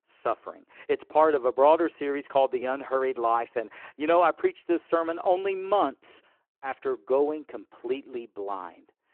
Suffering. It's part of a broader series called The Unhurried Life and you know I preached this sermon only months after going completely blind,